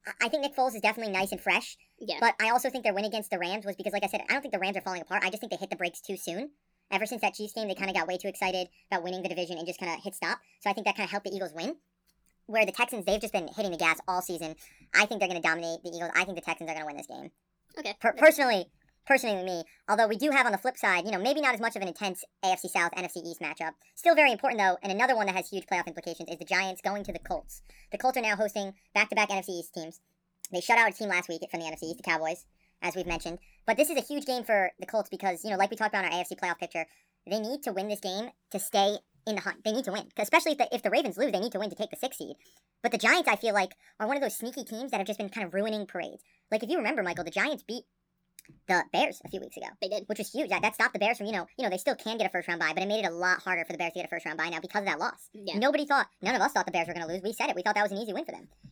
I think Nick Foles is definitely nice and fresh. Yeah. But I also think their win against the Rams was because like I said, I don't think the Rams are falling apart. I just think they hit the brakes too soon. Ever since that Chiefs game, they kind of got way too excited about winning the division and just kind of hit stop. So I think that kind of helped the Eagles win. Where the Texans, they've just been hitting the gas all season. I think they're going to dominate the Eagles. I think the Texans are going to win this game. Okay. Per- personally, personally me, Although we do have on the flip side, you know, maybe not as much of an intense AFC South, NFC East matchup. Still very important, though, and another one that has huge playoff implications is the Giants going to the Colts. The Colts are now hosting back-to-back NFC East teams. They shut out a team last week from the NFC East, the Cowboys, as we've mentioned. But this is a huge game for the Colts because, you know, like we talked about in our AFC playoff picture, they need to win this game to stay in the hunt they need to win especially if the if the ravens lose they need to win to take the sixth seed but the giants i feel like are one of those sneaky teams that have just been kind of ruining parades like if you remember michael the giants beat the bears a few weeks ago they did which was huge that that stopped the bears from you know you know they still can get a first round by but it made it a lot harder for the bears to get a first round by now because of that loss yeah nobody thought none of us thought the bears were gonna lose we said it we thought that was an easy win for them